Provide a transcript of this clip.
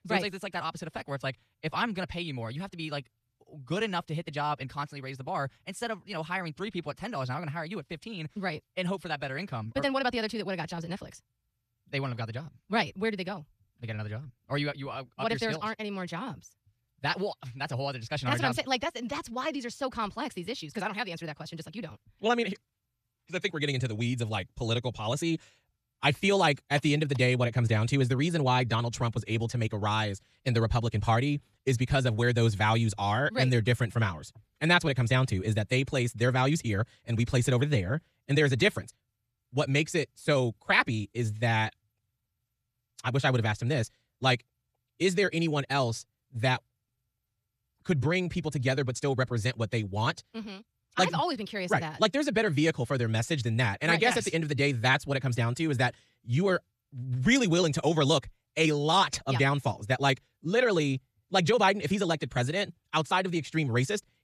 so right. it's like it's like that opposite effect where it's like if I'm going to pay you more you have to be like good enough to hit the job and constantly raise the bar instead of you know hiring 3 people at $10 and I'm going to hire you at 15 right and hope for that better income but or, then what about the other 2 that would have got jobs at Netflix they wouldn't have got the job Right. Where do they go? They get another job, or you uh, you uh, up what if there aren't any more jobs? That well, that's a whole other discussion. On that's our what jobs. I'm saying. Like that's and that's why these are so complex. These issues, because I don't have the answer to that question, just like you don't. Well, I mean, because I think we're getting into the weeds of like political policy. I feel like at the end of the day, what it comes down to is the reason why Donald Trump was able to make a rise in the Republican Party. Is because of where those values are right. and they're different from ours. And that's what it comes down to is that they place their values here and we place it over there and there is a difference. What makes it so crappy is that I wish I would have asked him this like, is there anyone else that could bring people together but still represent what they want? Mm hmm. I've always been curious about that. Like, there's a better vehicle for their message than that. And I guess at the end of the day, that's what it comes down to is that you are really willing to overlook a lot of downfalls that, like, literally, like Joe Biden, if he's elected president outside of the extreme racist,